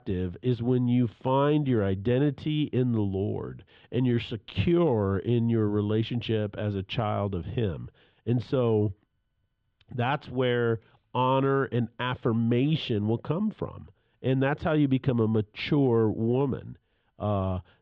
is when you find your identity in the Lord and you're secure in your relationship as a child of Him, and so that's where honor and affirmation will come from, and that's how you become a mature woman. Uh,